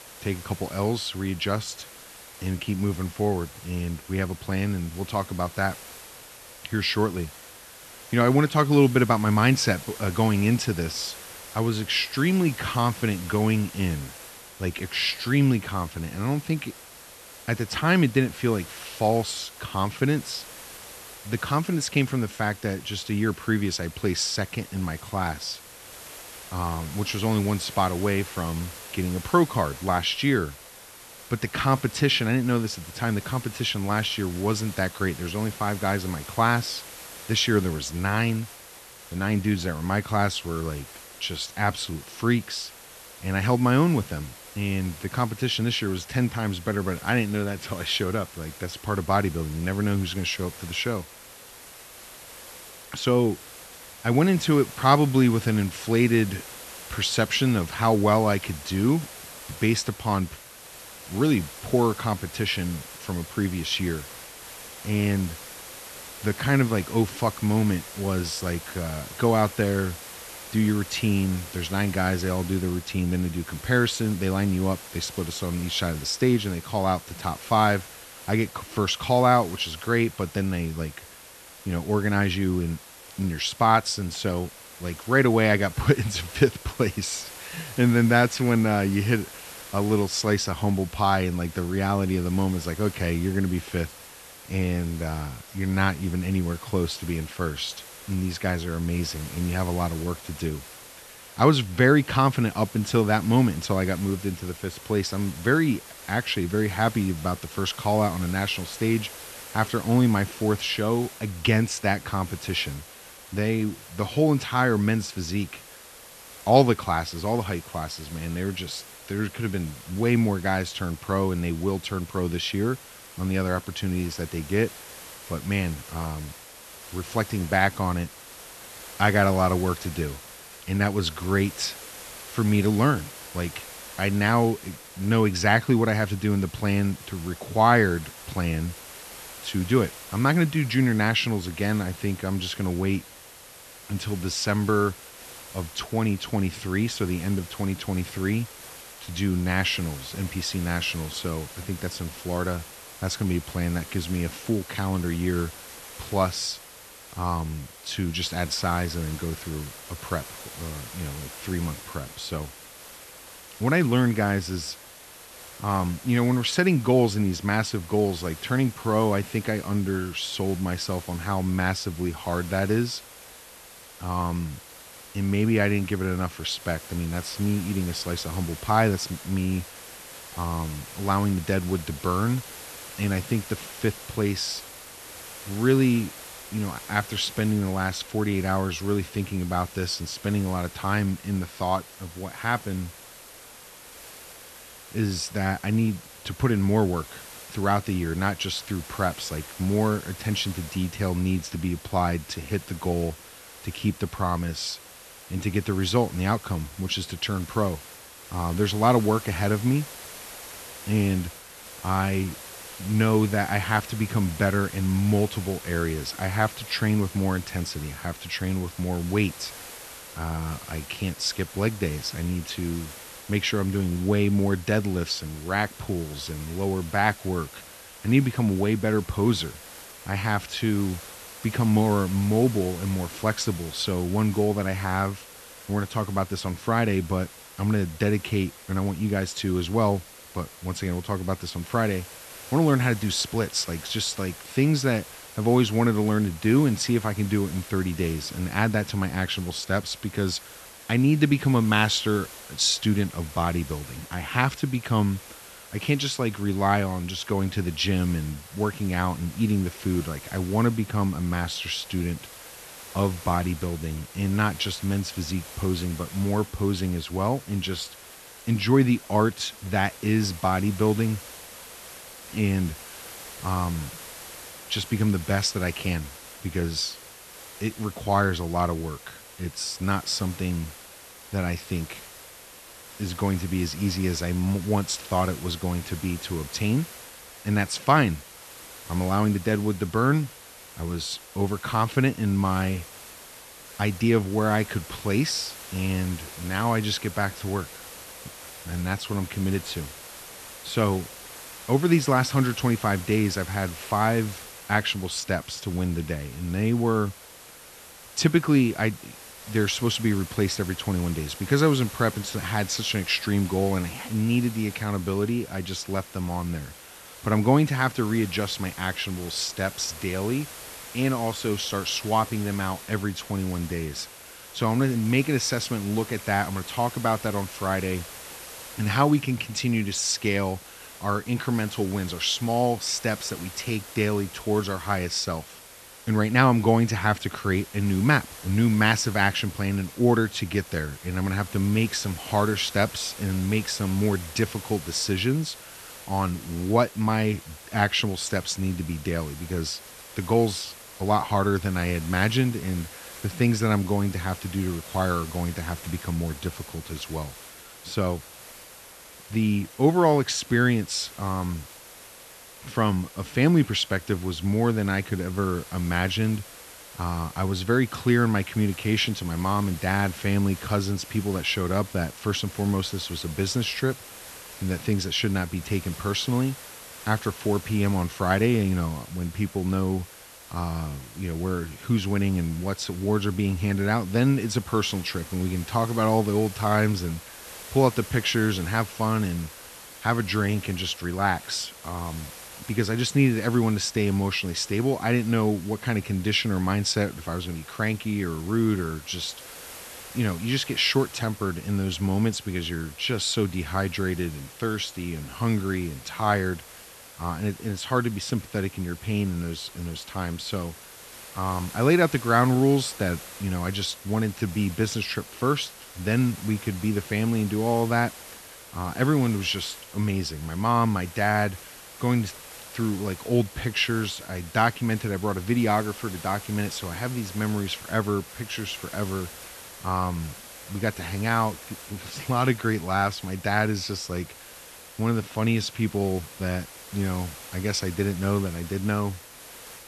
take a couple L's, readjust and keep moving forward. And we have a plan and we'll talk about that here shortly. You know, I want to talk a little bit about my mindset uh, going into this. I was extremely confident going in, like extremely confident. And I don't think it, at the time it didn't feel like false confidence. The confidence came from the fact that just a year previous, I placed second in my class, um, which was only one spot away from getting a pro card last year. But the competition, I didn't know this at the time, the competition last year wasn't that great. There's only five guys in my class. This year there was nine. The nine dudes that were in my class were like just absolute freaks. And I held my own with them. And the competition this year was 10 times better, but I didn't know that until I showed up. Like that's part of bodybuilding. You never know who's going to show up to the show. So I went into it probably with an inflated perception of how well I could do based upon really poor competition from a previous year. And the kind of like oh fuck moment was like uh, go out there do your routine there's nine guys they all do the routine then they do comparison they line you up they split us on each side of the stage and they call out the top five i get first call out which is great but then they like you know organize you in in your spots and so like right away i got put into fifth place and then that's when uh, you hit a little slice of humble pie and like the reality of the moment is like okay you're gonna be fifth and uh, you're not even anywhere close to being first and these guys are amazing and you have a lot of work to do i was very confident up until that moment until i got moved into the fifth place i'm very actually very happy about the first call out on a national stage after only my fourth show against that competition they the whole entire men's physique all the classes all the height classes man they're just there could have been way more guys turn pro and they will turn pro this year on the other opportunities that they get but man um, reflecting back on it i got a lot of work to do and that was great for me to learn like i now know exactly what i have to do in the plan to required plan to do it i'm not going to do junior nationals again i think i'm just going to wait until december of 2023 so the end of 2023 to do nationals npc nationals so i think that's in florida that's gonna be a plan that gives me a full calendar year plus um to just add size and then go through a prep, uh, you know, like three-month prep. So what I learned, guys, is um, you know, when we're setting goals and these massive goals, like turning pro, I think I undersold myself on how massively hard that is. Um, and maybe I didn't give it enough respect. I mean, that's me eating a slice of humble pie. That's me um allowing the dead wood to burn. And I think the fifth place, really, you know, after spending the last 48 hours really thinking about this and spending a lot of time in the thought of what happened, is that I need to put in more work throughout the year, not just through preps. Like more attention to detail needs to be applied to hit the goal, to keep the promise, and to get the result and the outcome, which is to turn pro. Uh, there's a lot of work ahead of me. And I. Know that I have to become better in multiple areas. I have to train with more intensity. I have to train with more weight. Uh, I can't skip leg days. I need to make sure I'm doing way more deadlifts and rack pulls and lower back work. I need to become a way better poser. I have to become more mobile and more flexible. So, one goal that I have, and we're going to talk about this on Friday, but I'm going to dedicate, and I want you guys to as well, but once again, we'll talk about this on Friday. I want to learn how to do splits like just like things that i've always wanted to learn to do and see if i can do it in 30 days and add that to my actionable steps because i need to become a master student of bodybuilding i have to become i can't just like rely on just going to the gym and working out and eating the food like i want to become a master student of bodybuilding and not just men's physique posing but more posing as well and just enjoy the art that is bodybuilding and um, just become the best that I can because it requires a lot of work. It's not something that I think is going to be as easy as I m- once thought it was going to be to obtain. And that's fine. I'm allowing the deadwood to burn. I was overconfident in my idea of where I could place. And now I just get back to work. And that's what I'm committed to. So, over these last 125 days, I've had five actionable steps to win the day, and they were typically I. They're supposed to be replaced every 21 days because I was in prep and had such an extreme goal, and I needed the accountability. I just left them on there, but I'm going to have to readjust my actionable steps daily, and also start swapping them out every 21 days. So I'm going to make an assessment, and look at that. I'm going to talk about that on Friday, and how we can continue to scale. Our incremental wins are small steps that we take daily towards our highest self. And right now, I'm going to have to create a new map, a new massive action plan in order to get there. And I'm going to have to make some harder steps and make some more difficult decisions on what my actual steps need to be daily because the goal's a lot harder than I had imagined. And the things that I'm going to have to do to require are going to have to become more difficult as well. So, the overall experience um, from a family perspective was more than i could ever imagined uh, i was very clear in my communication to my mom and dad family cousins people that showed up that first and foremost this was a business trip and that things that should not be taken personally after 4 p.m on friday you know when people know uh you know where who's winning and what awards are being handed out then it's a personal trip and we can talk about all the old times and pull out the pictures and have fun and have a drink and just relax. Um, because I just needed everyone to stay emotionally stable. I didn't know what kind of condition or mindset if I was going to be cranky or rude or just, you know, you just get short tempered in those moments because you're just so dehydrated and thirsty and hungry and tired. Uh, and, it, and it's hard to be sympathetic in your pain in those, in those times. So, um, I laid out the ground rules that, you know, I just wanted to be business trip first. Then we could be the family and do all of that. Uh, everyone was just amazing. My mom, my dad, going through like old pictures. I documented, I brought a videographer to document it. So I have these memories forever, pictures forever. Um, we got to hang out, a lot of great laughs. My dad is just like one of the funniest people that, you know, I guess I didn't know that I did know.